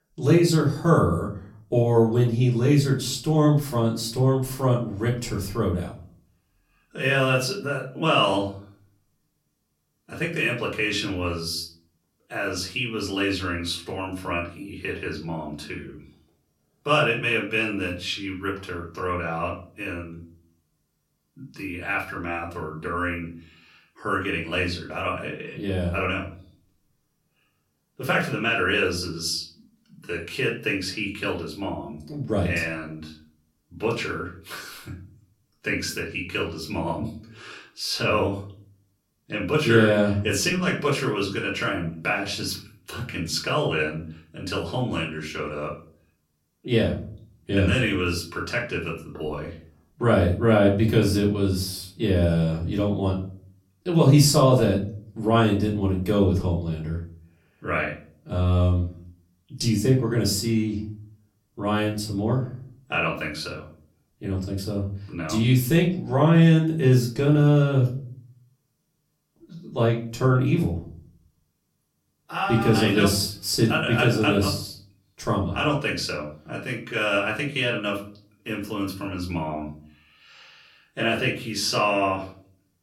laser her, or when he lasered Stormfront, Stormfront ripped her throat out? Yeah, that's that. Well, I think the implication was, as he was lasering Stormfront, he hit his mom too. But it may have been that she ripped her throat out in the aftermath or during her getting lasered. I don't yeah. I don't know. The fact of the matter is, is the kid thinks he killed his mom. Right. And Butcher thinks that he killed his mom. So and Butcher yeah. it seemed like Butcher was gonna try and bash his fucking skull in until Homelander showed up. Yeah, yeah and then he was protective of the boy right right because it was yeah you don't want well he saw that ryan didn't want to go with homelander right um, do you think we're going to see ryan some more i don't think so you don't think so no do you think ryan is going to like turn evil because uh, of I this because I, I, of I don't, this don't. Trauma. I don't think so. I think uh, I think he had enough influence from his mom, and I think he saw